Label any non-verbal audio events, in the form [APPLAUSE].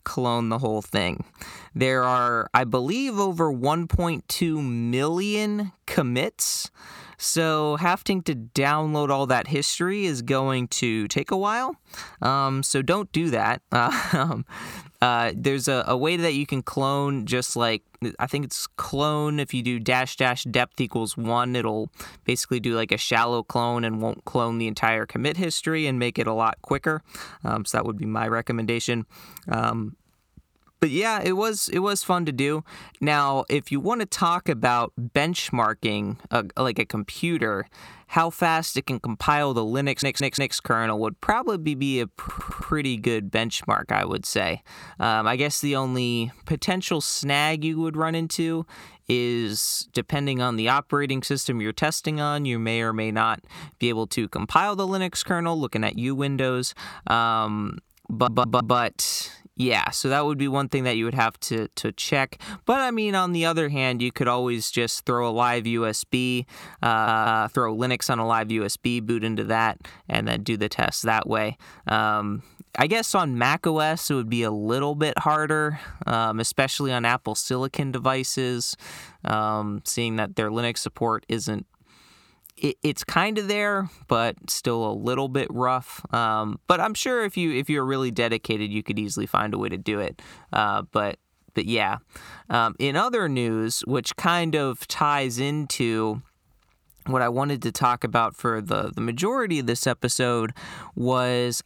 clone the whole thing there are, I believe, over 1.2 million commits. So having to download all that history is going to take a while. Um, so don't do that. Uh, [LAUGHS] uh, there's a, a way that you can clone. Just like I think it's clone. If you do dash dash depth equals one, it'll basically do like a shallow clone and won't clone the entire commit history and make it a lot quicker. Um, so that would be my recommendation. Um, but yeah, it was it was fun to do. Now, if you want to talk about benchmarking, a, like a computer, how fast it can compile the Linux kernel would probably be a pretty good benchmark, I would say. Um, I guess the only potential snag you would run into is depending on the operating system you're testing on, you may or may not be able to compile the Linux kernel. Looking at you, Windows. Um, but. Yeah, so that would be one thing that you would have to, to check. But I mean, on the other hand, you could always just throw a live USB, uh, throw Linux on a live USB, boot into that, and then do the test that way. Um, I guess on Mac OS it would be a little bit harder, um, especially on Apple Silicon devices, um, seeing that their Linux support isn't. It's kind of there, but still a little bit rough. Um, but I'm sure if you if you're really dedicated, you could easily find a way to do it. Uh, but but yeah. Um, in other news, which kind of ties into what I wanted to talk about for the the majority of this episode, was